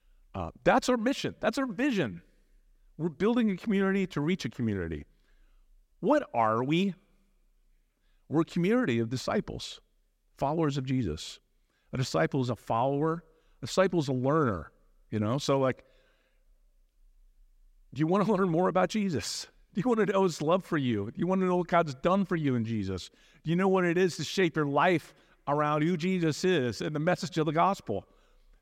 Uh, that's our mission. That's our vision. We're building a community to reach a community. What are we? We're a community of disciples, followers of Jesus. A disciple is a follower, a disciple is a learner, you know? So, like, do you want to learn more about Jesus? You want to know His love for you. You want to know what God's done for you in Jesus. Do you know what it is to shape your life around who Jesus is and the message of the gospel?